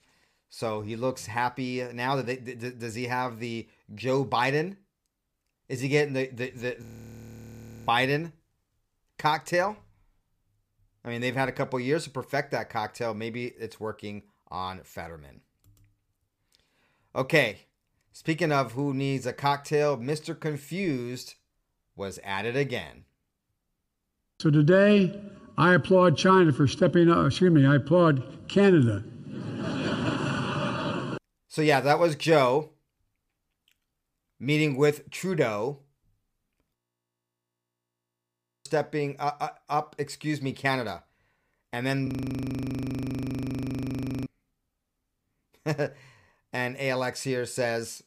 So he looks happy now that they. Does he have the Joe Biden? Is he getting the the, Biden cocktail? I mean, they've had a couple years to perfect that cocktail. Maybe it's working on Fetterman. Okay. Speaking of who needs a cocktail, Mr. Confused was added again. So today, I applaud China for stepping up. Excuse me. I applaud Canada. So yeah, that was Joe meeting with Trudeau stepping up, excuse me Canada. And then and ALX here says